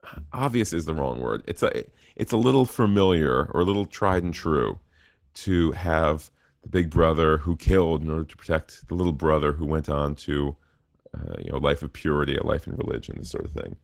obvious. Is the wrong word? It's a it's a little familiar or a little tried and true to have. The big brother who killed in order to protect the little brother who went on to, uh, you know, life of purity, a life in religion, this sort of thing.